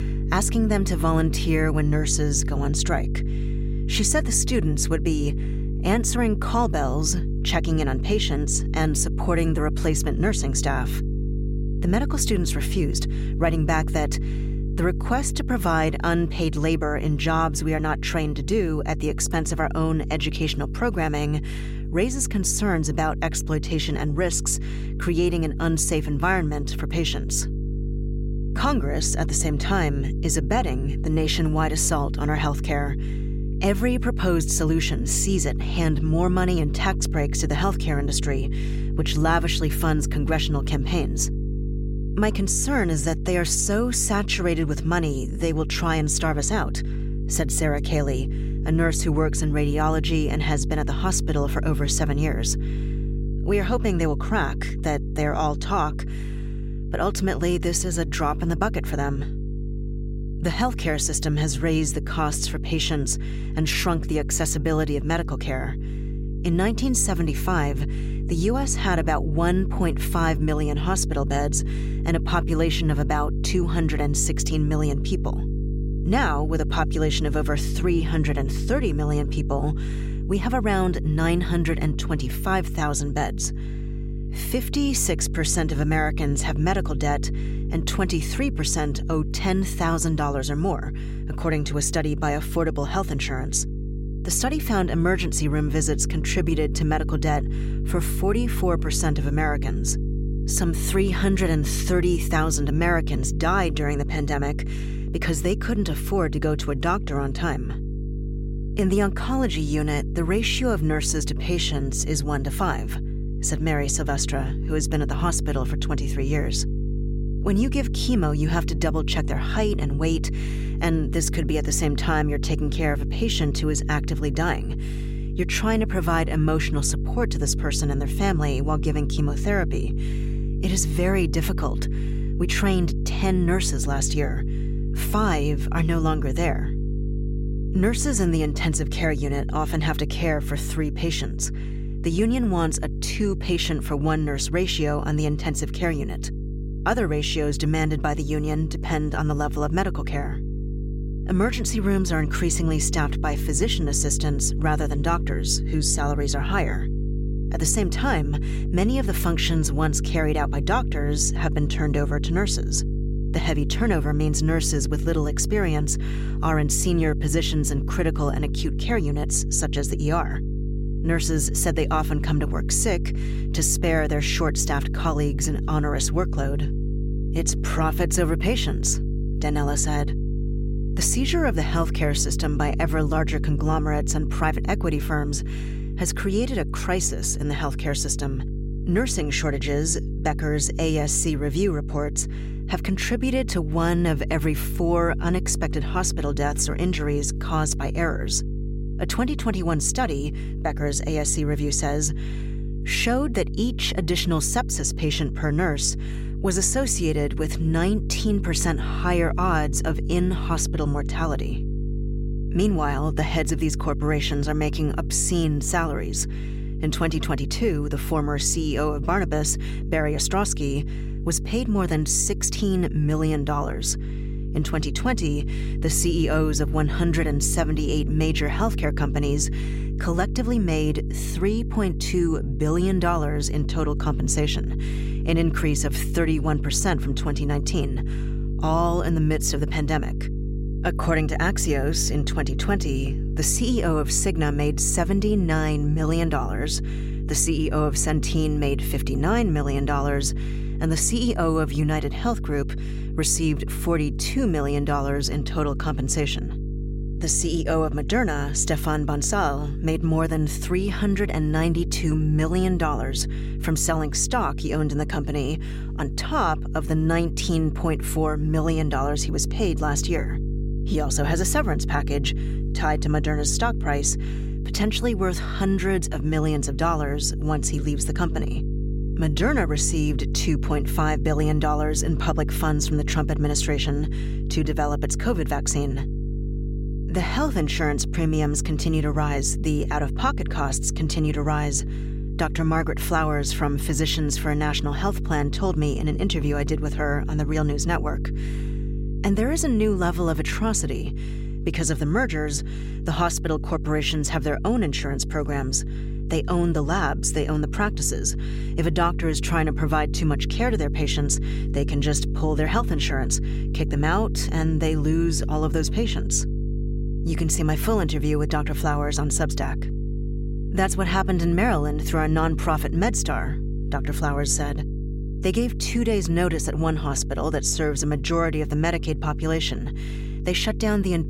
asking them to volunteer when nurses go on strike she said the students would be answering call bells checking in on patients and supporting the replacement nursing staff the medical students refused writing back that the request to provide unpaid labor in jobs we are not trained to do at the expense of our own educational programming raises concerns about exploitation and risks creating an unsafe environment for patients congress at the same time is abetting the nationwide assault on our health care Every proposed solution sees it hand more money and tax breaks to the healthcare industry, which lavishly funds congressional campaigns. My concern is that they are so saturated with money they will try and starve us out, said Sarah Cayley, a nurse who works in radiology and has been at the hospital for over seven years. We are hoping they will crack, that they're all talk, but ultimately this is a drop in the bucket for them. The healthcare system has raised the costs for patients and shrunk the accessibility of medical care. In 1975, the US had about 1.5 million hospital beds and a population of about 216 million people. Now, with a population of over 330 million people, we have around 925,000 beds. 56% of Americans have medical debt and 23% owe $10,000 or more, according to a study by Affordable Health Insurance. The study found emergency room visits contributed to medical debt for 44% of Americans. Some 330,000 Americans died during the pandemic because they couldn't afford to go to a doctor on time. In the oncology unit, the ratio of nurses to patients is 1 to 5. Said Mary Silvestre, who has been at the hospital for 23 years. When you give chemo, you have to double check their height and weight, and this could be at the same time you're taking care of a patient who is actively dying. You're trying to provide emotional support to this person and their family while giving chemotherapy. It is very difficult. We trained 10 nurses last year, five are no longer there. Nurses in the intensive care unit often have to care for three patients. The union wants a two patient for one nurse ratio on the intensive care unit. Other ratios demanded by the union depend on the level of medical care. Emergency rooms are increasingly staffed by physician assistants rather than doctors, whose salaries are higher. At the same time, many of the functions once carried out by doctors have been turned over to nurses. The heavy turnover means nurses with little experience are in senior positions in critical and acute care units, such as the ER. Nurses said they often come to work sick to spare their short staffed colleagues an onerous workload. It's profits over patients, Danella said. The seizure of the healthcare system by ever larger conglomerates and private equity firms has created a crisis in the healthcare system. Nursing shortages, Becker's ASC review reports, have contributed to one of every four unexpected hospital deaths or injuries caused by errors. A 2021 study, Becker's ASC review says, showed that each additional sepsis patient per nurse was associated with 19% higher odds of in hospital mortality. Meanwhile, the heads of these corporations are making obscene salaries. In 2022, the former CEO of Barnabas, Barry Ostrowski, was paid more than $16 million. In 2020, the CEOs of 178 major healthcare companies collectively made $3.2 billion in total compensation, an increase of 31% from 2019, all in the midst of the pandemic. According to Axios, in 2020, the CEO of Cigna made $79 million, the CEO of Centene made $59 million, and the ceo of united health group received $42 million in total compensation the ceo of moderna stefan bansal made more than $392 million from selling stock he owned in the company on top of the $19.4 million he was paid last year he also has a severance package tied to moderna's stock price potentially worth hundreds of millions of dollars once he leaves the company Moderna received $2.5 billion in public funds from the Trump administration to develop its COVID vaccine. The health insurance premiums continue to rise. The out of pocket costs continue to rise, Dr. Margaret Flowers from Physicians for a National Health Plan told me in an interview I did with her on the Real News Network. And there is a new level of atrocity. Because of the mergers, the hospital corporations have their own insurance programs. They own the labs, they own the practices. If a doctor is trying to provide too much care to their patients, they can just pull their health insurance, kick them out, and they lose all of those patients. You can see my full interview with Dr. Flowers on Substack. That's what happened in Maryland through our nonprofit MedStar, Dr. Flowers said. They gave two days' notice at one hospital that serves a majority of the Medicaid population. They shut down the